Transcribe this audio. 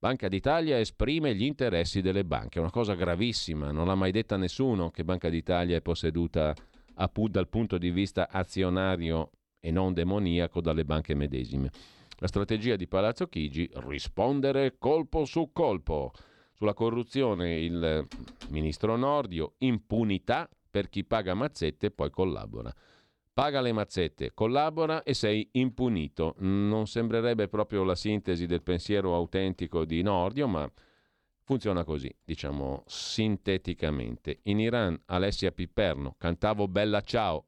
Banca d'Italia esprime gli interessi delle banche, una cosa gravissima, non l'ha mai detta nessuno che Banca d'Italia è posseduta dal punto di vista azionario e non demoniaco dalle banche medesime. La strategia di Palazzo Chigi rispondere colpo su colpo sulla corruzione il ministro Nordio impunità per chi paga mazzette poi collabora. Paga le mazzette, collabora e sei impunito. Non sembrerebbe proprio la sintesi del pensiero autentico di Nordio, ma funziona così, diciamo sinteticamente. In Iran Alessia Piperno cantavo bella ciao